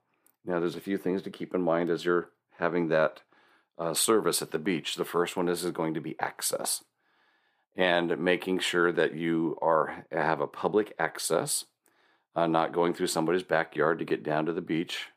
Now there's a few things to keep in mind as you're having that uh, service at the beach. The first one is is going to be access. And making sure that you are have a public access, uh, not going through somebody's backyard to get down to the beach. Uh,